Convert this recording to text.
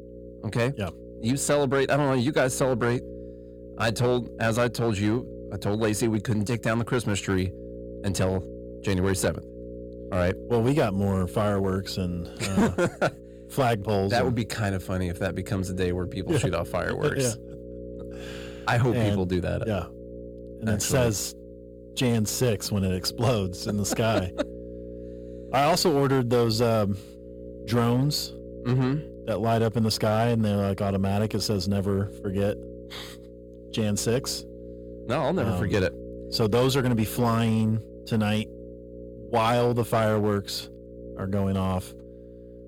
Okay. Yeah. You celebrate. I don't know. You guys celebrate. I told, as I told you, I told Lacey we couldn't take down the Christmas tree until January seventh. All right. Well, we got more fireworks and uh, flagpoles. That and... would be kind of funny if that becomes a day where people yeah. shoot off fireworks. I hope and, people do that. Yeah. And actually. it says Jan 6 when it explodes in the sky. I also ordered those um, drones mm-hmm. that light up in the sky and they're like automatic. It says, never forget Jan 6. No, I'll never um, forget it. So those are going to be flying tonight while the fireworks are going off,